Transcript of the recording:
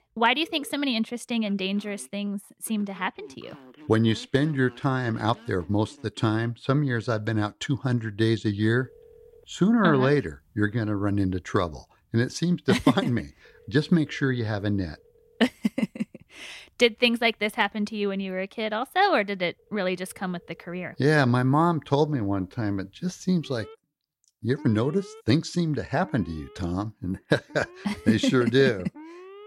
Why do you think so many interesting and dangerous things seem to happen to you? When you spend your time out there most of the time, some years I've been out 200 days a year, sooner uh-huh. or later you're going to run into trouble. And it seems to find me. Just make sure you have a net. Did things like this happen to you when you were a kid also, or did it really just come with the career? Yeah, my mom told me one time, it just seems like you ever notice things seem to happen to you, Tom. And they sure do.